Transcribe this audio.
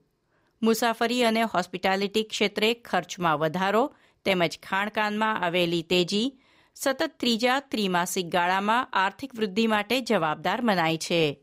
મુસાફરી અને હોસ્પિટાલિટી ક્ષેત્રે ખર્ચમાં વધારો તેમજ ખાણકાનમાં આવેલી તેજી સતત ત્રીજા ત્રિમાસિક ગાળામાં આર્થિક વૃદ્ધિ માટે જવાબદાર મનાય છે